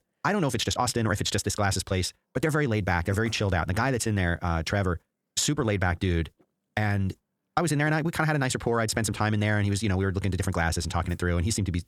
i don't know if it's just austin or if it's just this glasses place but they're very laid back. They're very chilled out. And the guy that's in there, uh, Trevor, super laid back dude. And I was in there and I, we kind of had a nice rapport. I'd spent some time in there and he was, you know, we were looking to different glasses and talking it through. And he seemed to be